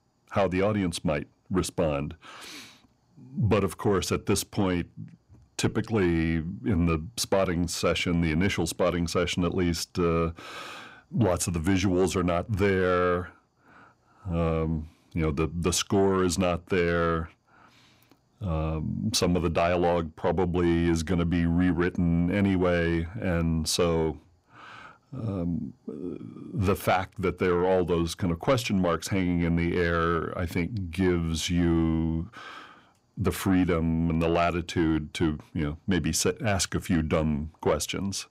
how the audience might respond. But of course, at this point, typically in the spotting session, the initial spotting session, at least. Uh, Lots of the visuals are not there. Um, you know the, the score is not there. Um, some of the dialogue probably is going to be rewritten anyway. And so um, the fact that there are all those kind of question marks hanging in the air, I think gives you the freedom and the latitude to you know, maybe sa- ask a few dumb questions.